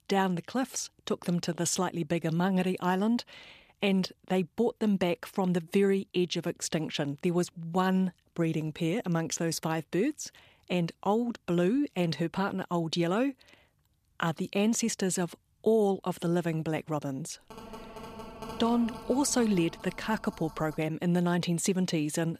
down the cliffs, took them to the slightly bigger Mangari Island, and they brought them back from the very edge of extinction. There was one breeding pair amongst those five birds, and Old Blue and her partner, Old Yellow, are the ancestors of all of the living black robins. Don also led the Kakapo program in the 1970s and